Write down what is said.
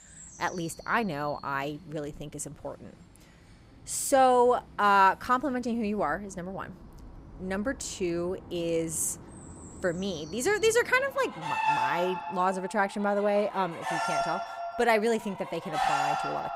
At least I know I really think is important. So uh complimenting who you are is number one. Number two is for me. These are these are kind of like my, my laws of attraction, by the way. Um, if you can't tell, but I really think that they can apply to a lot of